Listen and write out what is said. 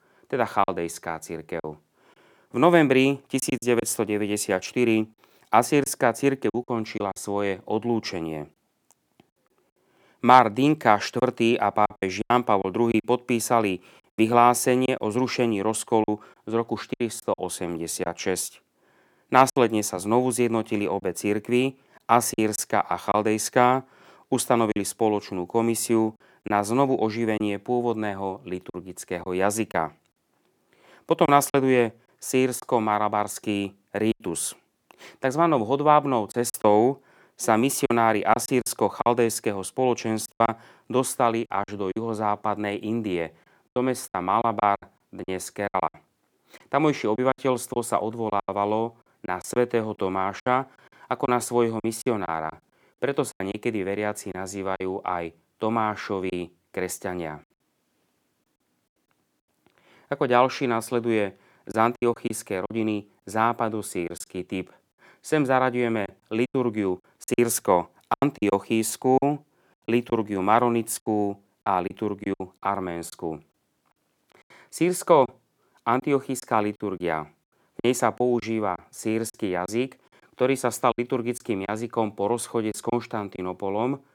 teda Chaldejská církev. V novembri 1994 Asýrská církev ukončila svoje odlúčenie. Már Dinka IV. a pápež Ján Pavol II. podpísali vyhlásenie o zrušení rozkolu z roku 486. Následne sa znovu zjednotili obe církvy, Asýrska a Chaldejská, ustanovili spoločnú komisiu na znovu oživenie pôvodného liturgického jazyka. Potom nasleduje sírsko marabarský rítus. Takzvanou hodvábnou cestou sa misionári asírsko-chaldejského spoločenstva dostali až do juhozápadnej Indie, do mesta Malabar, dnes Kerala. Tamojšie obyvateľstvo sa odvolávalo na svätého Tomáša ako na svojho misionára. Preto sa niekedy veriaci nazývajú aj Tomášovi kresťania. Ako ďalší nasleduje z antiochískej rodiny západu sírsky typ. Sem zaradujeme liturgiu sírsko-antiochísku, liturgiu maronickú a liturgiu arménsku. Sírsko-antiochíska liturgia. V nej sa používa sírsky jazyk, ktorý sa stal liturgickým jazykom po rozchode s Konštantinopolom,